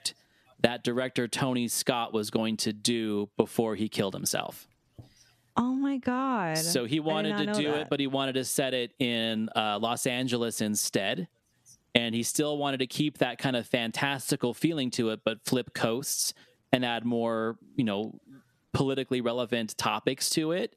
that Director Tony Scott was going to do before he killed himself, oh my God. so he wanted to do that. it, but he wanted to set it in uh, Los Angeles instead. And he still wanted to keep that kind of fantastical feeling to it, but flip coasts and add more, you know, politically relevant topics to it